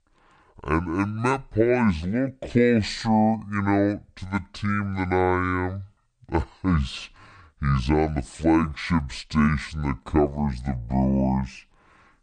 and and Matt Pauley's a little closer, you know, to the team than I am. he's he's on the flagship station that covers the Brewers.